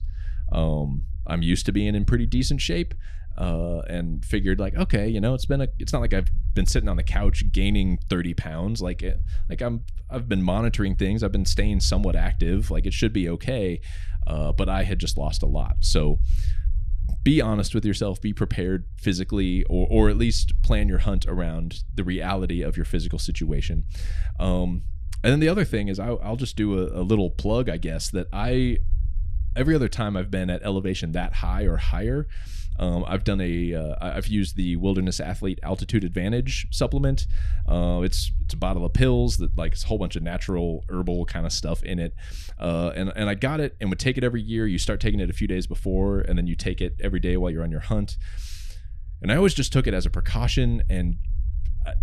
um i'm used to being in pretty decent shape uh, and figured like okay you know it's been a it's not like i've been sitting on the couch gaining 30 pounds like it, like i'm i've been monitoring things i've been staying somewhat active like it should be okay uh, but i had just lost a lot so be honest with yourself be prepared physically or or at least plan your hunt around the reality of your physical situation um and then the other thing is i'll i'll just do a, a little plug i guess that i Every other time I've been at elevation that high or higher, um, I've done a uh, I've used the Wilderness Athlete Altitude Advantage supplement. Uh, it's it's a bottle of pills that like it's a whole bunch of natural herbal kind of stuff in it, uh, and and I got it and would take it every year. You start taking it a few days before, and then you take it every day while you're on your hunt. And I always just took it as a precaution and.